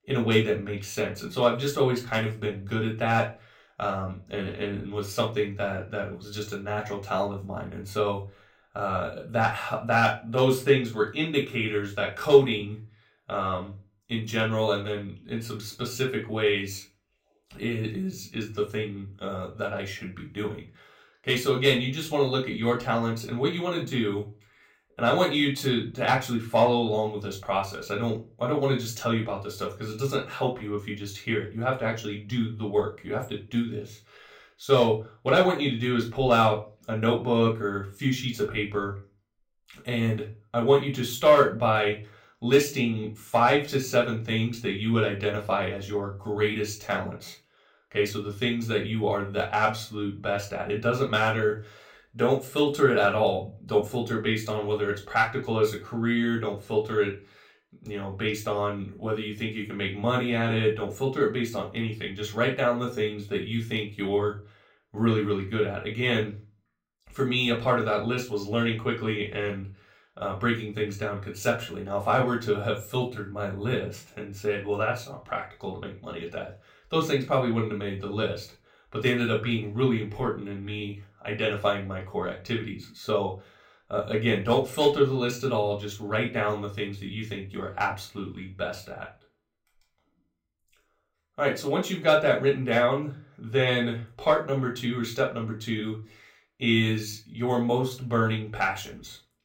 in a way that makes sense and so I've just always kind of been good at that um, and, and was something that, that was just a natural talent of mine and so uh, that that those things were indicators that coding um, in general and then in some specific ways. Is, is the thing uh, that I should be doing okay so again you just want to look at your talents and what you want to do and I want you to to actually follow along with this process i don't I don't want to just tell you about this stuff because it doesn't help you if you just hear it you have to actually do the work you have to do this so what I want you to do is pull out a notebook or a few sheets of paper and I want you to start by listing five to seven things that you would identify as your greatest talents okay so the things that you are the absolute best at it doesn't matter don't filter it at all don't filter based on whether it's practical as a career don't filter it you know based on whether you think you can make money at it don't filter it based on anything just write down the things that you think you're really really good at again for me a part of that list was learning quickly and uh, breaking things down conceptually. Now, if I were to have filtered my list and said, well, that's not practical to make money at that, those things probably wouldn't have made the list. But they ended up being really important in me identifying my core activities. So, uh, again, don't filter the list at all. Just write down the things that you think you're absolutely best at. All right. So, once you've got that written down, then part number two or step number two is your most burning passions.